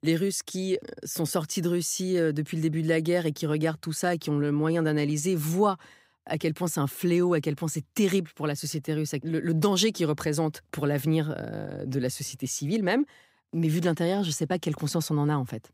les Russes qui sont sortis de Russie depuis le début de la guerre et qui regardent tout ça et qui ont le moyen d'analyser, voient à quel point c'est un fléau, à quel point c'est terrible pour la société russe, le, le danger qu'il représente pour l'avenir de la société civile même. Mais vu de l'intérieur, je ne sais pas quelle conscience on en a en fait.